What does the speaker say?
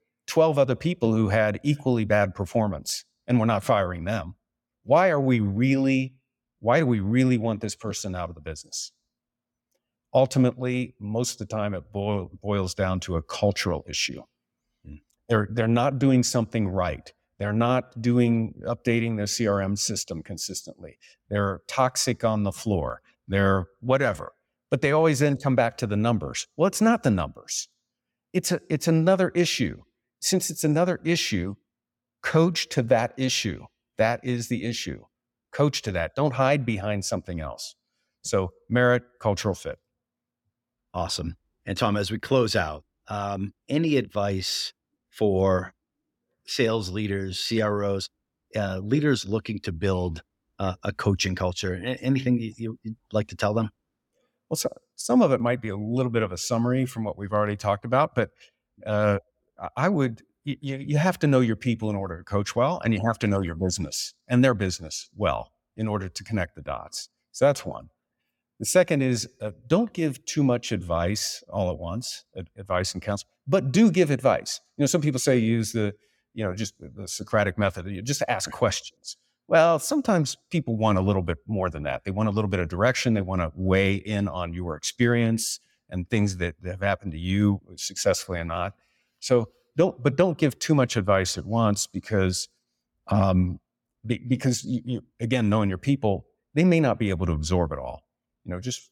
12 other people who had equally bad performance and we're not firing them. Why are we really, why do we really want this person out of the business? Ultimately, most of the time it boils down to a cultural issue. They're, they're not doing something right. They're not doing updating their CRM system consistently. They're toxic on the floor. They're whatever. But they always then come back to the numbers. Well, it's not the numbers, it's, a, it's another issue. Since it's another issue, coach to that issue. That is the issue. Coach to that. Don't hide behind something else. So merit, cultural fit. Awesome. And Tom, as we close out, um, any advice? For sales leaders, CROs, uh, leaders looking to build uh, a coaching culture. Anything you'd like to tell them? Well, so some of it might be a little bit of a summary from what we've already talked about, but uh, I would, you, you have to know your people in order to coach well, and you have to know your business and their business well in order to connect the dots. So that's one. The second is uh, don't give too much advice all at once, ad- advice and counsel. But do give advice. You know, some people say use the, you know, just the Socratic method. Just to ask questions. Well, sometimes people want a little bit more than that. They want a little bit of direction. They want to weigh in on your experience and things that, that have happened to you, successfully or not. So don't. But don't give too much advice at once because, um, be, because you, you, again, knowing your people, they may not be able to absorb it all. You know just,